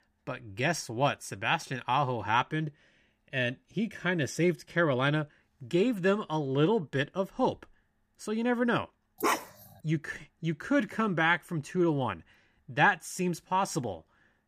but guess what Sebastian Ajo happened and he kind of saved Carolina, gave them a little bit of hope. So you never know. You you could come back from 2 to 1. That seems possible.